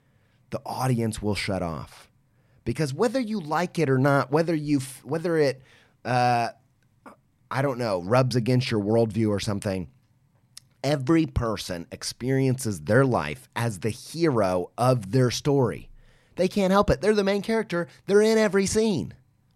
the audience will shut off. Because whether you like it or not, whether you whether it, uh, I don't know, rubs against your worldview or something, every person experiences their life as the hero of their story. They can't help it; they're the main character. They're in every scene,